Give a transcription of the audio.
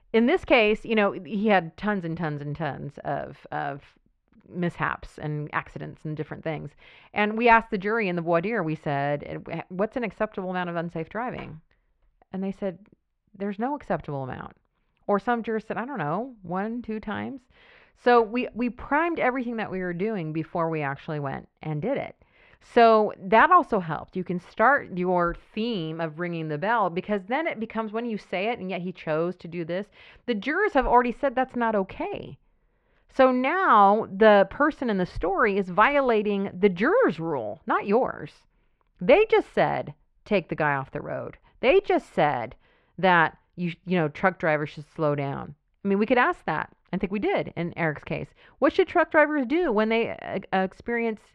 in this case, you know, he had tons and tons and tons of, of mishaps and accidents and different things. And we asked the jury in the voir dire, we said, what's an acceptable amount of unsafe driving? And they said, there's no acceptable amount. Or some jurors said, I don't know, one, two times. So we, we primed everything that we were doing before we actually went and did it. So that also helped. You can start your theme of ringing the bell because then it becomes when you say it and yet he chose to do this. The jurors have already said that's not okay. So now the person in the story is violating the jurors' rule, not yours. They just said take the guy off the road. They just said that you you know truck drivers should slow down. I mean, we could ask that. I think we did in Eric's case. What should truck drivers do when they a- experience